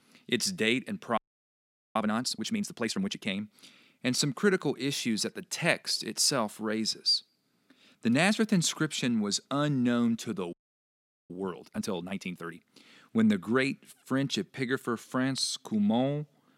its date and provenance, which means the place from which it came. And some critical issues that the text itself raises. The Nazareth inscription was unknown to the world until 1930, when the great French epigrapher Franz Coumont